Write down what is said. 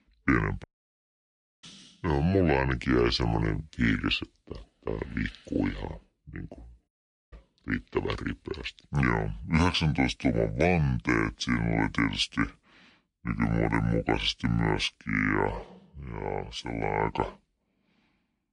pienempään Joo, mulla ainakin jäi semmoinen fiilis, että tämä liikkuu ihan niin kuin, silleen, riittävän ripeästi. Joo, 19 tuuman vanteet, siinä oli tietysti nykymuodin mukaisesti myöskin ja, ja sellainen aika